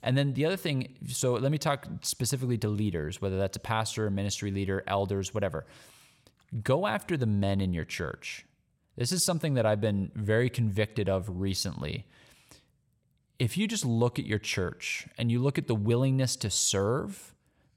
And then the other thing, so let me talk specifically to leaders, whether that's a pastor, a ministry leader, elders, whatever. Go after the men in your church. This is something that I've been very convicted of recently. If you just look at your church and you look at the willingness to serve